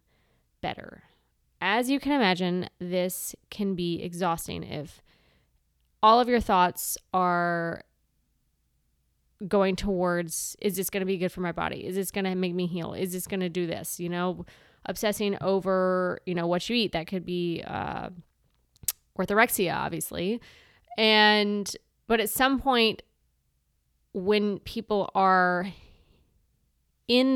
better as you can imagine, this can be exhausting if all of your thoughts are going towards, is this going to be good for my body? Is this going to make me heal? Is this going to do this? You know, obsessing over, you know, what you eat. That could be uh, orthorexia, obviously. And, but at some point, when people are in